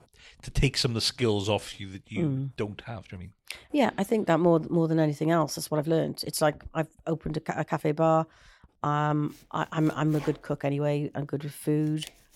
to take some of the skills off you that you mm. don't have. Do you know what I mean? Yeah, I think that more more than anything else, that's what I've learned. It's like I've opened a, ca- a cafe bar. Um, I, I'm I'm a good cook anyway. I'm good with food.